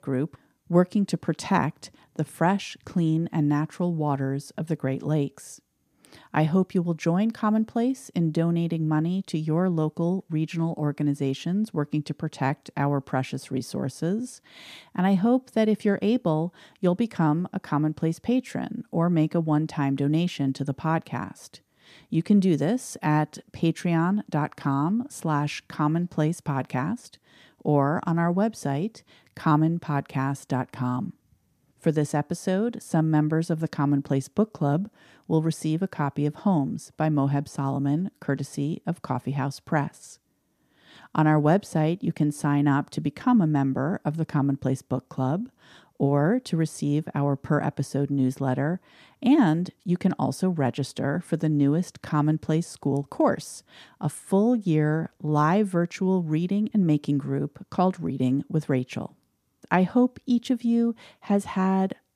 group working to protect the fresh, clean, and natural waters of the Great Lakes i hope you will join commonplace in donating money to your local regional organizations working to protect our precious resources and i hope that if you're able you'll become a commonplace patron or make a one-time donation to the podcast you can do this at patreon.com slash commonplace podcast or on our website commonpodcast.com for this episode, some members of the Commonplace Book Club will receive a copy of Homes by Moheb Solomon courtesy of Coffeehouse Press. On our website, you can sign up to become a member of the Commonplace Book Club or to receive our per episode newsletter, and you can also register for the newest Commonplace school course, a full year live virtual reading and making group called Reading with Rachel. I hope each of you has had